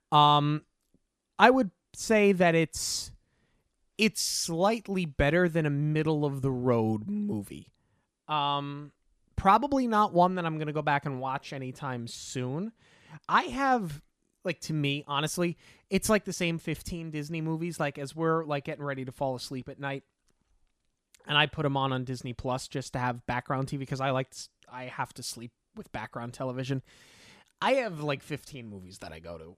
I would say that it's, it's slightly better than a middle of the road movie. Um, probably not one that I'm going to go back and watch anytime soon. I have like to me, honestly, it's like the same 15 Disney movies like as we're like getting ready to fall asleep at night. And I put them on on Disney Plus just to have background TV because I like I have to sleep with background television. I have like 15 movies that I go to.